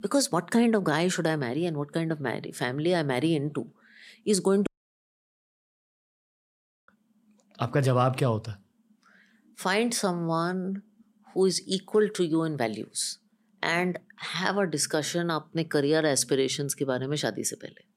know, kind kind of kind of अपने career एस्पिशन के बारे में शादी से